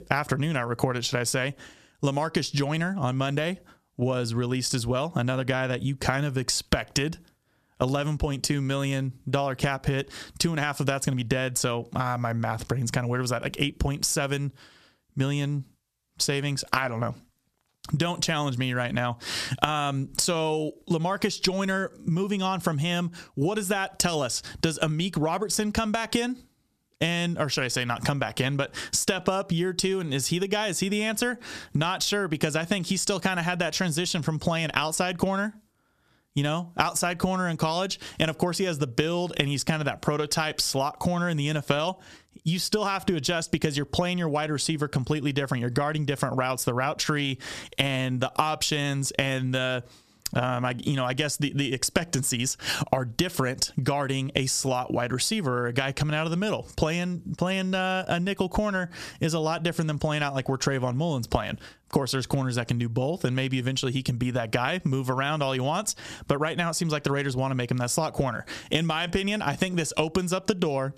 afternoon I record it, should I say, Lamarcus Joyner on Monday was released as well. Another guy that you kind of expected. $11.2 million cap hit. Two and a half of that's going to be dead. So uh, my math brain's kind of weird. Was that like $8.7 million savings? I don't know don't challenge me right now um, so lamarcus joyner moving on from him what does that tell us does amik robertson come back in and or should i say not come back in but step up year two and is he the guy is he the answer not sure because i think he still kind of had that transition from playing outside corner you know outside corner in college and of course he has the build and he's kind of that prototype slot corner in the nfl you still have to adjust because you're playing your wide receiver completely different. You're guarding different routes, the route tree, and the options, and the, um, I, you know I guess the the expectancies are different. Guarding a slot wide receiver, or a guy coming out of the middle, playing playing uh, a nickel corner is a lot different than playing out like we're Trayvon Mullen's playing. Of course, there's corners that can do both, and maybe eventually he can be that guy, move around all he wants. But right now, it seems like the Raiders want to make him that slot corner. In my opinion, I think this opens up the door